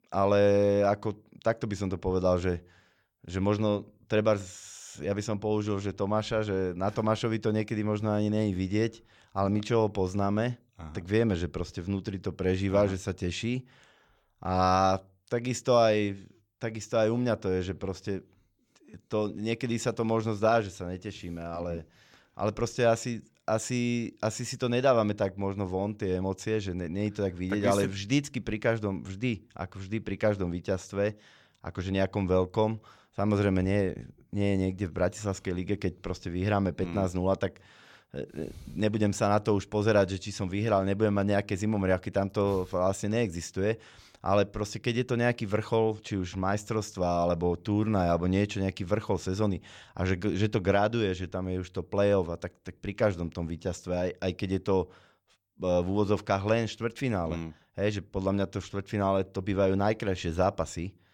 ale ako, takto by som to povedal, že, že možno treba, ja by som použil, že Tomáša, že na Tomášovi to niekedy možno ani nej vidieť, ale my, čo ho poznáme, Aha. tak vieme, že proste vnútri to prežíva, Aha. že sa teší a takisto aj, takisto aj u mňa to je, že proste to, niekedy sa to možno zdá, že sa netešíme, ale, ale asi, asi, asi, si to nedávame tak možno von, tie emócie, že nie, je to tak vidieť, tak ale si... vždycky pri každom, vždy, ako vždy pri každom víťazstve, akože nejakom veľkom, samozrejme nie, je nie niekde v Bratislavskej lige, keď proste vyhráme 15-0, hmm. tak nebudem sa na to už pozerať, že či som vyhral, nebudem mať nejaké zimomriaky, tam to vlastne neexistuje. Ale proste, keď je to nejaký vrchol, či už majstrovstva, alebo turnaj, alebo niečo, nejaký vrchol sezóny, a že, že to graduje, že tam je už to play-off, a tak, tak pri každom tom víťazstve, aj, aj keď je to v úvodzovkách len štvrtfinále. Mm. Hej, že podľa mňa to v štvrtfinále to bývajú najkrajšie zápasy.